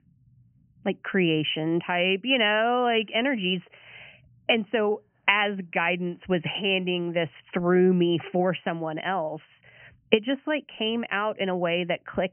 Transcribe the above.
like creation type you know like energies and so as guidance was handing this through me for someone else it just like came out in a way that